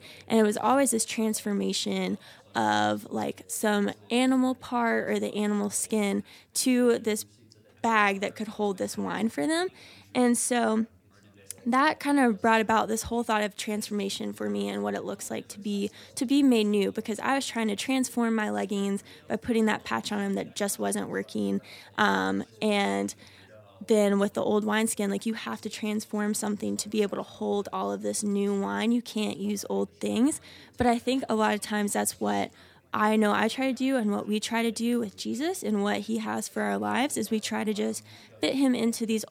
and it was always this transformation of like some animal part or the animal skin to this bag that could hold this wine for them and so that kind of brought about this whole thought of transformation for me and what it looks like to be to be made new because i was trying to transform my leggings by putting that patch on them that just wasn't working um, and then with the old wine skin like you have to transform something to be able to hold all of this new wine you can't use old things but i think a lot of times that's what I know I try to do and what we try to do with Jesus and what he has for our lives is we try to just fit him into these